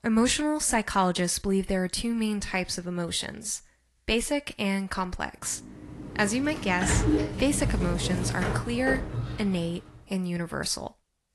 emotional psychologists believe there are two main types of emotions basic and complex. As you might guess, basic emotions are clear, innate, and universal.